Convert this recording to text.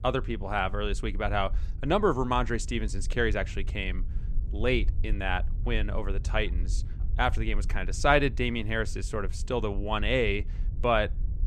other people have earlier this week about how a number of Ramondre Stevenson's carries actually came late in that win over the Titans after the game was kind of decided. Damien Harris is sort of still the one A, but